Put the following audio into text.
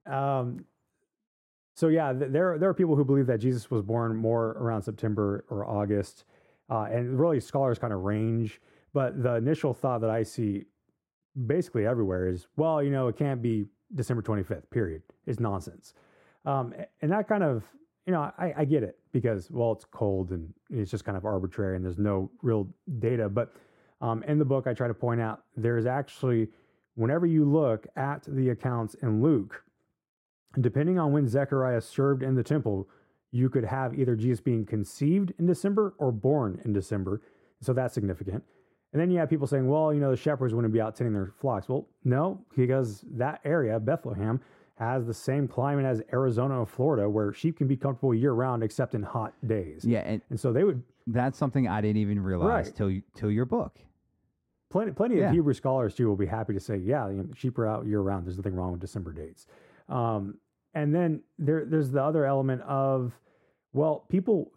so yeah, there there are people who believe that Jesus was born more around September or August, uh, and really scholars kind of range. But the initial thought that I see basically everywhere is, well, you know, it can't be December twenty fifth. Period. It's nonsense. Um, and that kind of you know I, I get it because well it's cold and it's just kind of arbitrary and there's no real data but um, in the book i try to point out there's actually whenever you look at the accounts in luke depending on when zechariah served in the temple you could have either jesus being conceived in december or born in december so that's significant and then you have people saying, well, you know, the shepherds wouldn't be out tending their flocks. Well, no, because that area, Bethlehem, has the same climate as Arizona or Florida where sheep can be comfortable year round except in hot days. Yeah. And, and so they would. That's something I didn't even realize right. till you, till your book. Plenty plenty yeah. of Hebrew scholars, too, will be happy to say, yeah, you know, sheep are out year round. There's nothing wrong with December dates. Um, and then there, there's the other element of, well, people